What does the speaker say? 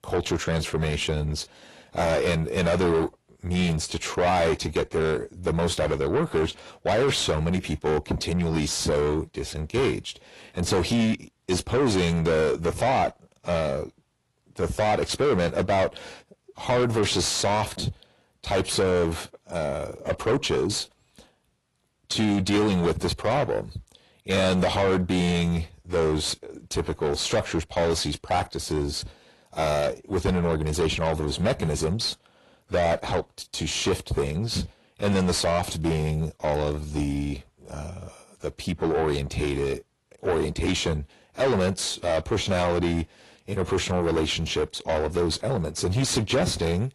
culture transformations, uh, and, and other means to try to get their, the most out of their workers, why are so many people continually so disengaged? And so he is posing the, the, thought, uh, the thought experiment about hard versus soft types of uh, approaches. To dealing with this problem. And the hard being those typical structures, policies, practices uh, within an organization, all those mechanisms that helped to shift things. And then the soft being all of the, uh, the people orientated, orientation elements, uh, personality, interpersonal relationships, all of those elements. And he's suggesting